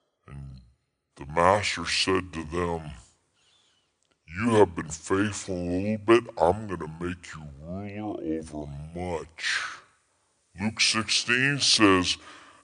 And the master said to them, "You have been faithful a little bit. I'm going to make you ruler over much." Luke 16 says,